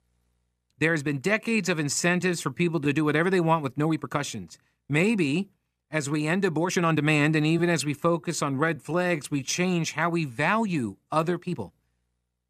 there has been decades of incentives for people to do whatever they want with no repercussions. maybe, as we end abortion on demand and even as we focus on red flags, we change how we value other people.